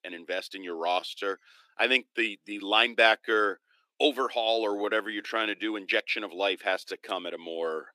and invest in your roster. I think the the linebacker Overhaul or whatever you're trying to do, injection of life has to come at a more